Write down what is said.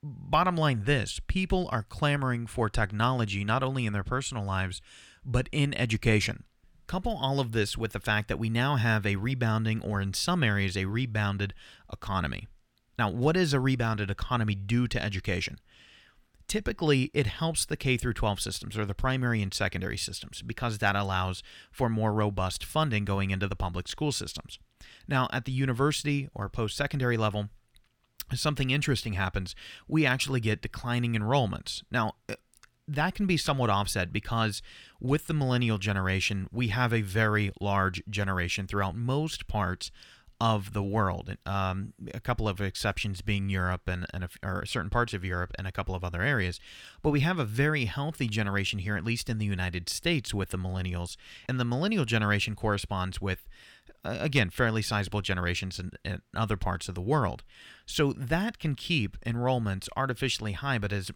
bottom line, this: people are clamoring for technology, not only in their personal lives, but in education. Couple all of this with the fact that we now have a rebounding, or in some areas, a rebounded economy. Now, what does a rebounded economy do to education? typically it helps the K through 12 systems or the primary and secondary systems because that allows for more robust funding going into the public school systems now at the university or post secondary level something interesting happens we actually get declining enrollments now that can be somewhat offset because with the millennial generation we have a very large generation throughout most parts of the world, um, a couple of exceptions being Europe and, and a, or certain parts of Europe and a couple of other areas, but we have a very healthy generation here, at least in the United States, with the millennials. And the millennial generation corresponds with, uh, again, fairly sizable generations in, in other parts of the world. So that can keep enrollments artificially high. But as